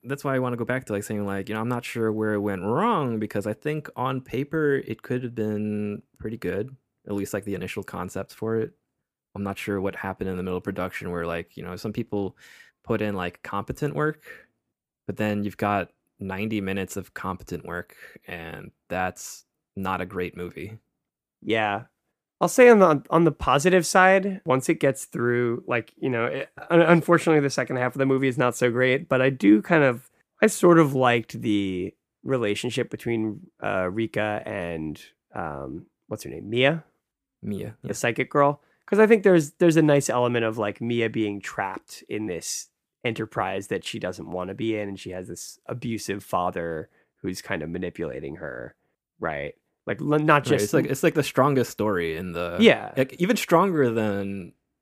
that's why I want to go back to like saying like you know I'm not sure where it went wrong because I think on paper it could have been pretty good, at least like the initial concepts for it. I'm not sure what happened in the middle of production where like you know some people put in like competent work, but then you've got ninety minutes of competent work, and that's not a great movie, yeah. I'll say on the on the positive side, once it gets through, like you know, it, unfortunately, the second half of the movie is not so great. But I do kind of, I sort of liked the relationship between uh, Rika and um, what's her name, Mia, Mia, the yeah. psychic girl, because I think there's there's a nice element of like Mia being trapped in this enterprise that she doesn't want to be in, and she has this abusive father who's kind of manipulating her, right. Like not just right, it's, like, it's like the strongest story in the yeah like even stronger than